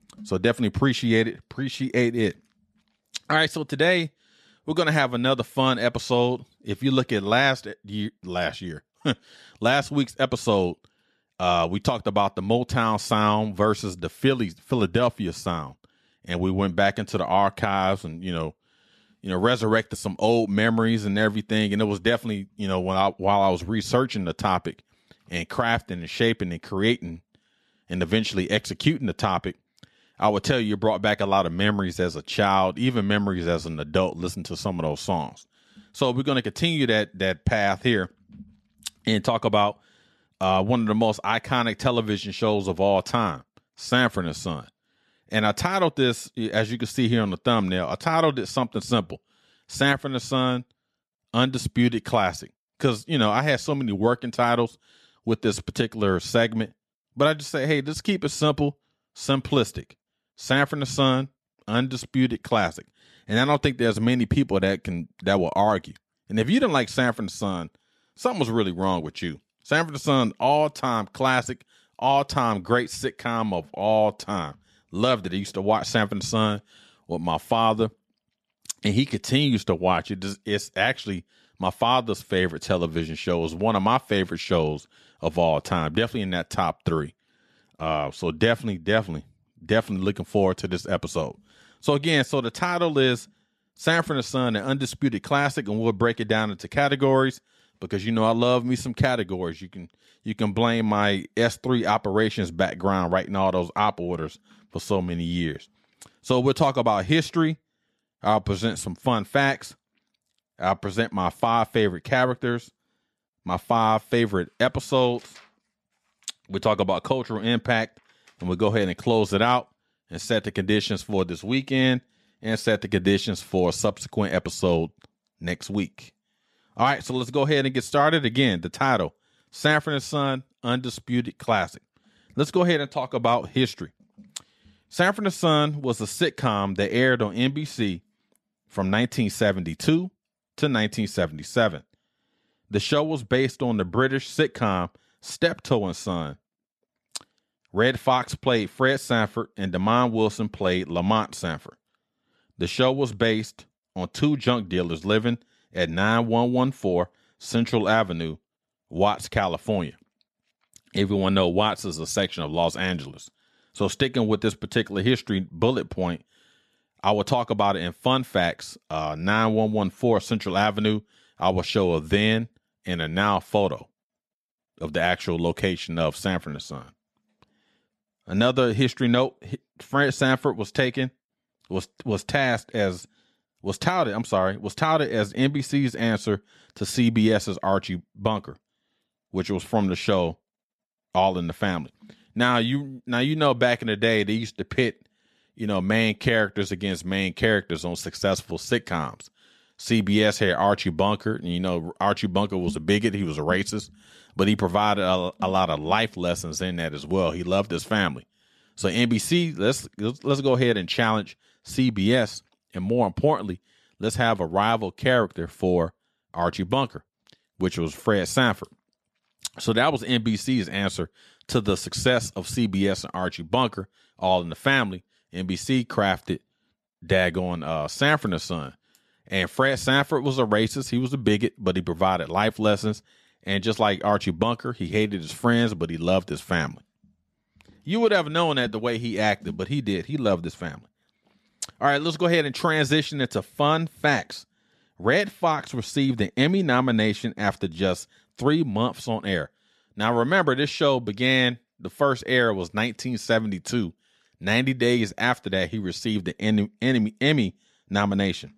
So definitely appreciate it. Appreciate it. All right. So today we're going to have another fun episode. If you look at last year, last year, last week's episode, uh, we talked about the Motown sound versus the Philly Philadelphia sound, and we went back into the archives and you know, you know resurrected some old memories and everything. And it was definitely you know when I, while I was researching the topic and crafting and shaping and creating and eventually executing the topic, I would tell you it brought back a lot of memories as a child, even memories as an adult. listening to some of those songs. So we're going to continue that that path here and talk about. Uh, one of the most iconic television shows of all time, Sanford and Son, and I titled this as you can see here on the thumbnail. I titled it something simple, Sanford and Son, undisputed classic, because you know I had so many working titles with this particular segment, but I just say, hey, just keep it simple, simplistic, Sanford and Son, undisputed classic, and I don't think there's many people that can that will argue. And if you do not like Sanford and Son, something was really wrong with you. Sanford and Son all-time classic, all-time great sitcom of all time. Loved it. I used to watch Sanford and Son with my father, and he continues to watch it. It's actually my father's favorite television show, is one of my favorite shows of all time. Definitely in that top 3. Uh, so definitely, definitely definitely looking forward to this episode. So again, so the title is Sanford and Son, an undisputed classic and we'll break it down into categories. Because, you know, I love me some categories. You can you can blame my S3 operations background writing all those op orders for so many years. So we'll talk about history. I'll present some fun facts. I'll present my five favorite characters, my five favorite episodes. We we'll talk about cultural impact and we'll go ahead and close it out and set the conditions for this weekend and set the conditions for a subsequent episode next week. All right, so let's go ahead and get started again. The title, Sanford and Son, undisputed classic. Let's go ahead and talk about history. Sanford and Son was a sitcom that aired on NBC from 1972 to 1977. The show was based on the British sitcom Steptoe and Son. Red Fox played Fred Sanford and Demond Wilson played Lamont Sanford. The show was based on two junk dealers living at 9114 Central Avenue, Watts, California. Everyone know Watts is a section of Los Angeles. So, sticking with this particular history bullet point, I will talk about it in fun facts. 9114 uh, Central Avenue, I will show a then and a now photo of the actual location of Sanford and the Sun. Another history note: French Sanford was taken, was was tasked as. Was touted, I'm sorry, was touted as NBC's answer to CBS's Archie Bunker, which was from the show All in the Family. Now you, now you know, back in the day, they used to pit, you know, main characters against main characters on successful sitcoms. CBS had Archie Bunker, and you know, Archie Bunker was a bigot; he was a racist, but he provided a, a lot of life lessons in that as well. He loved his family, so NBC, let's let's go ahead and challenge CBS and more importantly let's have a rival character for archie bunker which was fred sanford so that was nbc's answer to the success of cbs and archie bunker all in the family nbc crafted dagon uh, sanford the son and fred sanford was a racist he was a bigot but he provided life lessons and just like archie bunker he hated his friends but he loved his family you would have known that the way he acted but he did he loved his family all right, let's go ahead and transition into fun facts. Red Fox received an Emmy nomination after just three months on air. Now, remember, this show began, the first air was 1972. 90 days after that, he received the Emmy nomination.